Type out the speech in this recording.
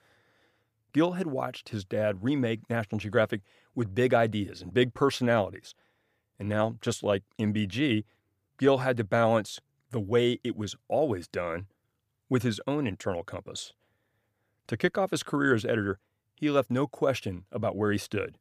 gill had watched his dad remake national geographic with big ideas and big personalities and now just like mbg gill had to balance the way it was always done with his own internal compass. to kick off his career as editor he left no question about where he stood.